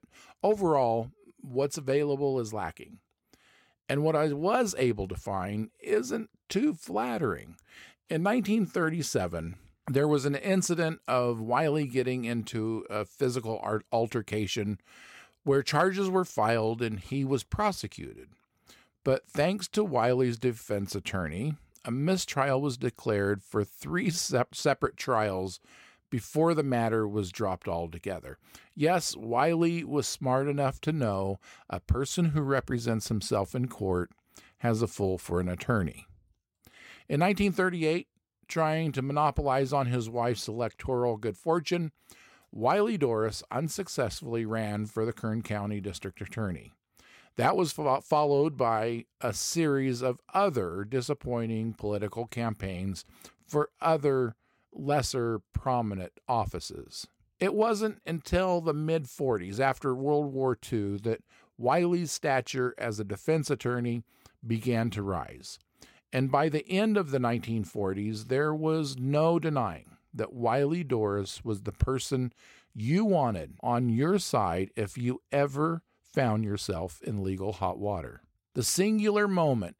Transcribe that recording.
overall what's available is lacking. And what I was able to find isn't too flattering. In 1937, there was an incident of Wiley getting into a physical altercation where charges were filed and he was prosecuted. But thanks to Wiley's defense attorney, a mistrial was declared for three separate trials. Before the matter was dropped altogether. Yes, Wiley was smart enough to know a person who represents himself in court has a fool for an attorney. In 1938, trying to monopolize on his wife's electoral good fortune, Wiley Doris unsuccessfully ran for the Kern County District Attorney. That was followed by a series of other disappointing political campaigns for other. Lesser prominent offices. It wasn't until the mid 40s, after World War II, that Wiley's stature as a defense attorney began to rise. And by the end of the 1940s, there was no denying that Wiley Doris was the person you wanted on your side if you ever found yourself in legal hot water. The singular moment